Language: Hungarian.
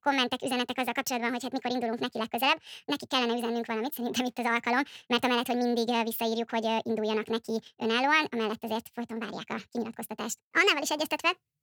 kommentek, üzenetek azzal kapcsolatban, hogy hát mikor indulunk neki legközelebb. Neki kellene üzennünk valamit, szerintem itt az alkalom, mert amellett, hogy mindig visszaírjuk, hogy induljanak neki önállóan, amellett azért folyton várják a kinyilatkoztatást. Annával is egyeztetve,